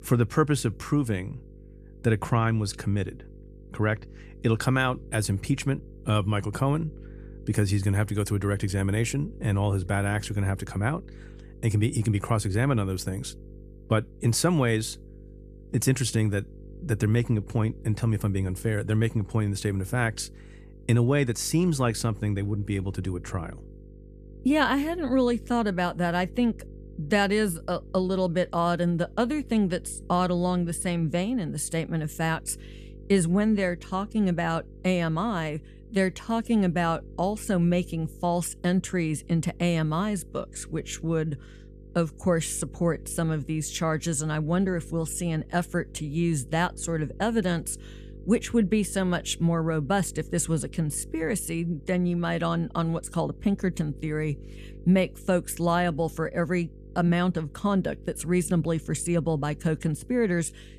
for the purpose of proving that a crime was committed correct it'll come out as impeachment of michael cohen because he's going to have to go through a direct examination and all his bad acts are going to have to come out and can be he can be cross-examined on those things but in some ways it's interesting that that they're making a point and tell me if i'm being unfair they're making a point in the statement of facts in a way that seems like something they wouldn't be able to do at trial yeah, I hadn't really thought about that. I think that is a, a little bit odd. And the other thing that's odd along the same vein in the statement of facts is when they're talking about AMI, they're talking about also making false entries into AMI's books, which would, of course, support some of these charges. And I wonder if we'll see an effort to use that sort of evidence which would be so much more robust if this was a conspiracy then you might on on what's called a pinkerton theory make folks liable for every amount of conduct that's reasonably foreseeable by co-conspirators